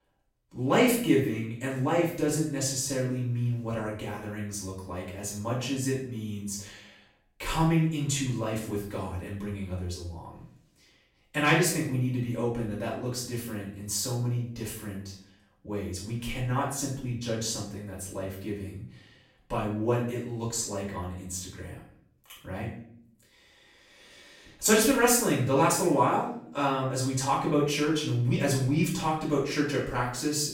life giving and life doesn't necessarily mean what our gatherings look like as much as it means coming into life with God and bringing others along. And I just think we need to be open that that looks different in so many different ways. We cannot simply judge something that's life giving. By what it looks like on Instagram, right? So I've just been wrestling the last little while um, as we talk about church and we, as we've talked about church at Praxis